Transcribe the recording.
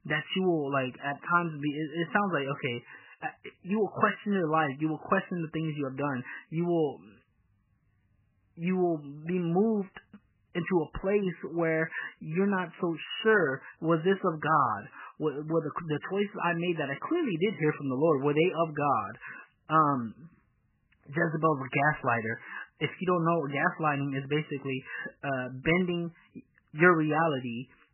that you will like at times be it sounds like okay you will question your life you will question the things you have done you will you will be moved into a place where you're not so sure was this of god were, were the, the choices i made that i clearly did hear from the lord were they of god um Jezebel's a gaslighter if you don't know gaslighting is basically uh bending your reality